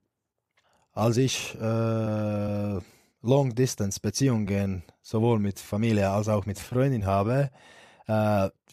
als ich äh, Long Distance Beziehungen sowohl mit Familie als auch mit Freundin habe, äh,